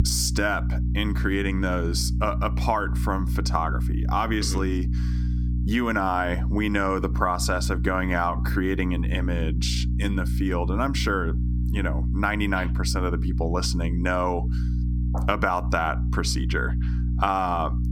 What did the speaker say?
step in creating those uh, apart from photography. Obviously, mm-hmm. you and I, we know the process of going out creating an image in the field. And I'm sure, you know, 99% of the people listening know about that procedure. Uh,